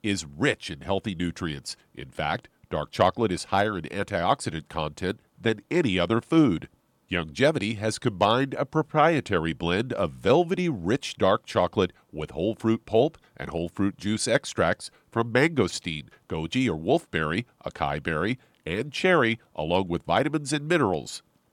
is rich in healthy nutrients. In fact, dark chocolate is higher in antioxidant content than any other food. Youngevity has combined a proprietary blend of velvety, rich, dark chocolate with whole fruit pulp and whole fruit juice extracts from mangosteen, goji, or wolfberry, acai berry, and cherry, along with vitamins and minerals,